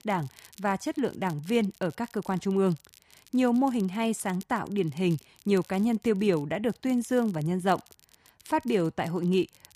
đảng và chất lượng đảng viên ở các cơ quan trung ương nhiều mô hình hay sáng tạo điển hình nhiều cá nhân tiêu biểu đã được tuyên dương và nhân rộng phát biểu tại hội nghị